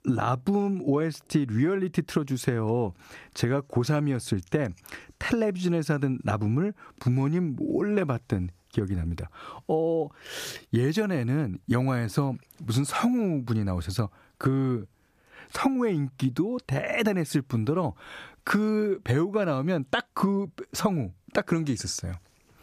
라붐 ost 리얼리티 틀어주세요. 제가 고3이었을 때 텔레비전에서 하던 라붐을 부모님 몰래 봤던 기억이 납니다. 어 예전에는 영화에서 무슨 성우분이 나오셔서 그 성우의 인기도 대단했을 뿐더러 그 배우가 나오면 딱그 성우, 딱 그런 게 있었어요.